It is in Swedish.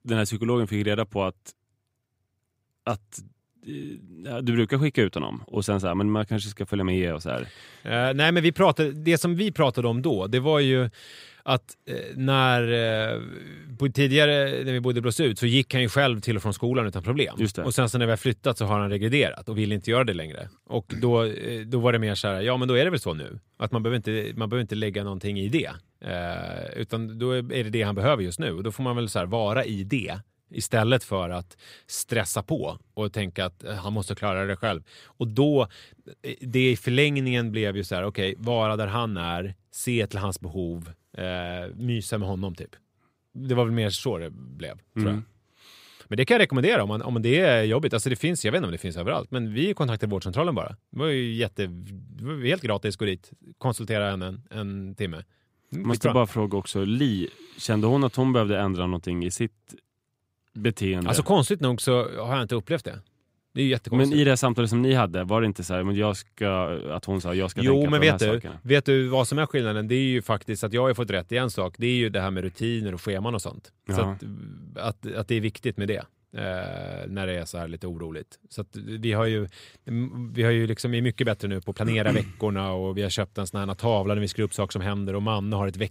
den här psykologen fick reda på att Att ja, du brukar skicka ut honom? Och sen så här, men man kanske ska följa med och så här? Eh, nej men vi pratade det som vi pratade om då, det var ju... Att eh, när, eh, tidigare, när vi tidigare bodde i Blåsut så gick han ju själv till och från skolan utan problem. Och sen när vi har flyttat så har han regrederat och vill inte göra det längre. Och då, eh, då var det mer såhär, ja men då är det väl så nu. Att man behöver inte, man behöver inte lägga någonting i det. Eh, utan då är det det han behöver just nu. Och då får man väl så här, vara i det istället för att stressa på och tänka att eh, han måste klara det själv. Och då, det i förlängningen blev ju så här, okej, okay, vara där han är, se till hans behov, Uh, mysa med honom typ. Det var väl mer så det blev. Mm. Tror jag. Men det kan jag rekommendera om, man, om det är jobbigt. Alltså det finns Jag vet inte om det finns överallt, men vi kontaktade vårdcentralen bara. Det var ju jätte, det var helt gratis att gå dit konsultera henne en, en timme. Man måste jag måste bara fråga också, Li, kände hon att hon behövde ändra någonting i sitt beteende? Alltså konstigt nog så har jag inte upplevt det. Men i det samtalet som ni hade, var det inte så här, jag ska, att hon sa jag ska Jo, tänka men på vet, du? vet du vad som är skillnaden? Det är ju faktiskt att jag har fått rätt i en sak. Det är ju det här med rutiner och scheman och sånt. Så att, att, att det är viktigt med det. När det är så här lite oroligt. Så att vi, har ju, vi har ju liksom är mycket bättre nu på att planera veckorna och vi har köpt en sån här tavla där vi skriver upp saker som händer och man har ett